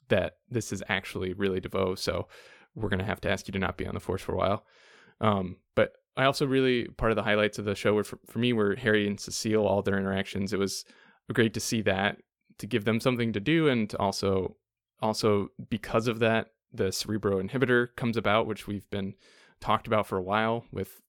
that this is actually really DeVoe. So we're going to have to ask you to not be on the Force for a while. Um, but I also really, part of the highlights of the show were for, for me were Harry and Cecile, all their interactions. It was great to see that, to give them something to do. And to also, also, because of that, the cerebro inhibitor comes about, which we've been talked about for a while with